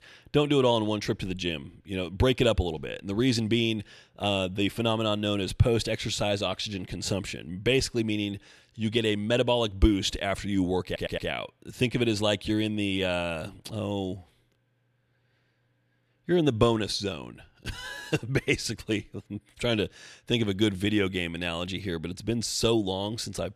don't do it all in one trip to the gym you know break it up a little bit and the reason being uh, the phenomenon known as post exercise oxygen consumption basically meaning you get a metabolic boost after you work out think of it as like you're in the uh, oh you're in the bonus zone Basically, I'm trying to think of a good video game analogy here, but it's been so long since I've